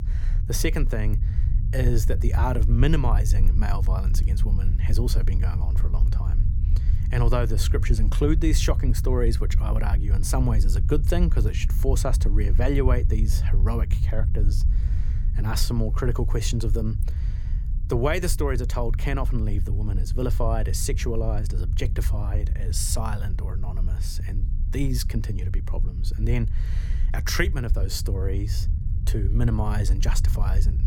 The second thing is that the art of minimizing male violence against women has also been going on for a long time. And although the scriptures include these shocking stories, which I would argue in some ways is a good thing because it should force us to reevaluate these heroic characters and ask some more critical questions of them the way the stories are told can often leave the woman as vilified as sexualized as objectified as silent or anonymous and these continue to be problems and then our treatment of those stories to minimize and justify and